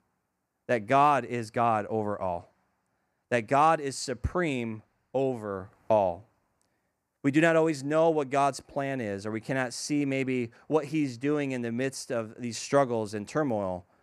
that God is God over all, that God is supreme over all. We do not always know what God's plan is, or we cannot see maybe what he's doing in the midst of these struggles and turmoil,